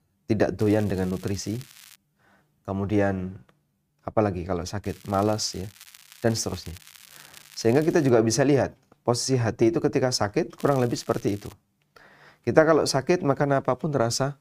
tidak doyan dengan nutrisi. Kemudian, apalagi kalau sakit, malas ya, dan seterusnya. Sehingga kita juga bisa lihat posisi hati itu ketika sakit kurang lebih seperti itu. Kita kalau sakit makan apapun terasa